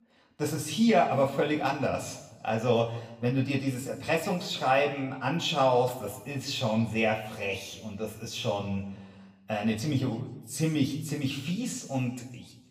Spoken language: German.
Das ist hier aber völlig anders. Also wenn du dir dieses Erpressungsschreiben anschaust, das ist schon sehr frech und das ist schon äh, nee, ziemlich, ziemlich, ziemlich fies und ich.